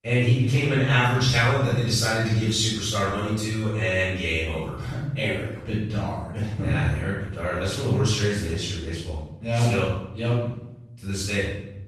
And he became an average talent that they decided to give superstar money to and game over. Eric Bedard. yeah, Eric Bedard. That's one of the worst trades in the history of baseball. Yeah. Still. Yep. To this day.